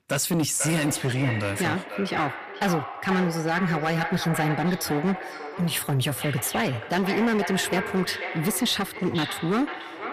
das finde ich sehr inspirierend einfach. Ja, finde ich auch. Also kann man nur so sagen, Hawaii hat mich in seinen Bann gezogen und ich freue mich auf Folge 2. Dann wie immer mit dem Schwerpunkt Wissenschaft und Natur.